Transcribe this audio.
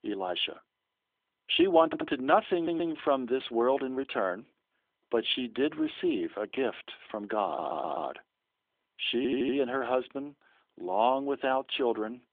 Elisha. She wanted nothing from this world in return, but she did receive a gift from God. She and her husband, long without children,